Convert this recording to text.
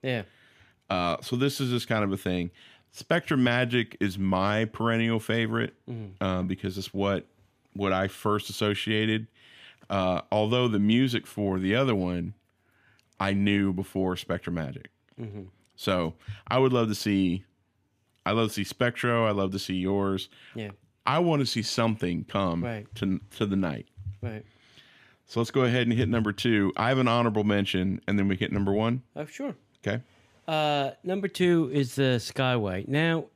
uh, so this is just kind of a thing. Spectrum magic is my perennial favorite mm-hmm. uh, because it's what what I first associated with uh, although the music for the other one, I knew before Spectrum Magic, mm-hmm. so I would love to see, I love to see Spectro. I love to see yours. Yeah, I want to see something come right. to to the night. Right. So let's go ahead and hit number two. I have an honorable mention, and then we hit number one. Oh sure. Okay. Uh, number two is the Skyway. Now